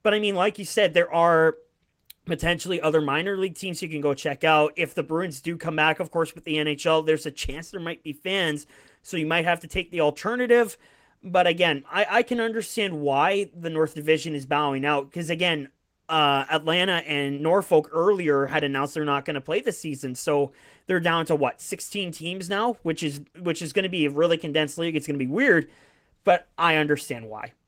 But I mean, like you said, there are potentially other minor league teams you can go check out if the Bruins do come back, of course, with the NHL, there's a chance there might be fans so you might have to take the alternative, but again, I, I can understand why the North Division is bowing out. Because again, uh, Atlanta and Norfolk earlier had announced they're not going to play this season, so they're down to what sixteen teams now, which is which is going to be a really condensed league. It's going to be weird, but I understand why.